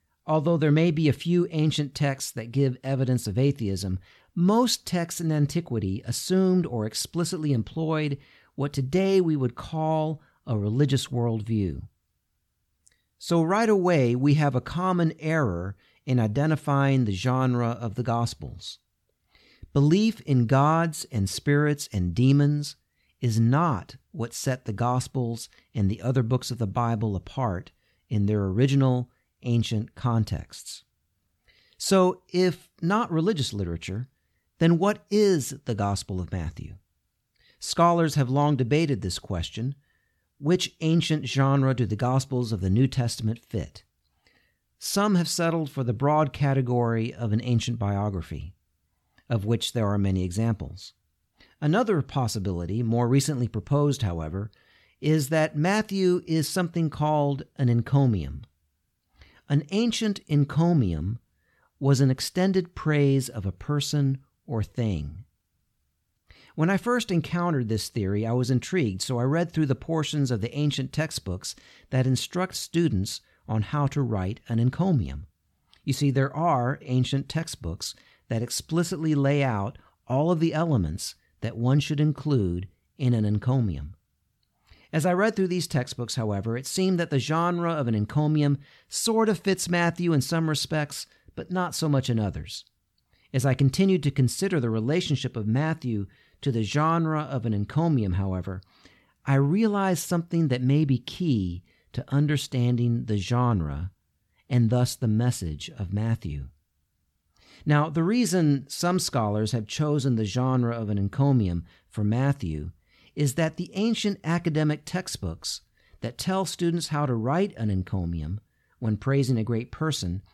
Although there may be a few ancient texts that give evidence of atheism, most texts in antiquity assumed or explicitly employed what today we would call a religious worldview. So, right away, we have a common error in identifying the genre of the Gospels. Belief in gods and spirits and demons is not what set the Gospels and the other books of the Bible apart in their original ancient contexts. So, if not religious literature, then what is the Gospel of Matthew? Scholars have long debated this question. Which ancient genre do the Gospels of the New Testament fit? Some have settled for the broad category of an ancient biography, of which there are many examples. Another possibility, more recently proposed, however, is that Matthew is something called an encomium. An ancient encomium was an extended praise of a person or thing. When I first encountered this theory, I was intrigued, so I read through the portions of the ancient textbooks that instruct students on how to write an encomium. You see, there are ancient textbooks that explicitly lay out all of the elements that one should include in an encomium. As I read through these textbooks, however, it seemed that the genre of an encomium sort of fits Matthew in some respects, but not so much in others. As I continued to consider the relationship of Matthew, to the genre of an encomium, however, I realize something that may be key to understanding the genre and thus the message of Matthew. Now, the reason some scholars have chosen the genre of an encomium for Matthew is that the ancient academic textbooks that tell students how to write an encomium when praising a great person